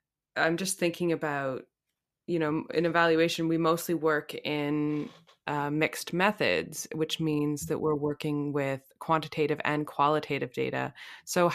um, I'm just thinking about, you know, in evaluation we mostly work in uh, mixed methods, which means that we're working with quantitative and qualitative data. So,